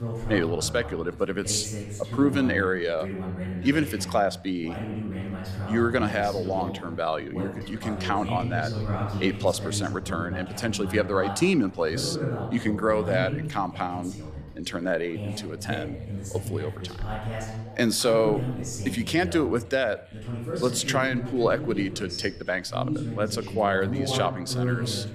maybe a little speculative, but if it's a proven area, even if it's Class B, you're going to have a long-term value. You're, you can count on that eight plus percent return, and potentially if you have the right team in place, you can grow that and compound and turn that eight into a 10, hopefully over time. And so, if you can't do it with debt, let's try and pool equity to take the banks out of it. Let's acquire these shopping centers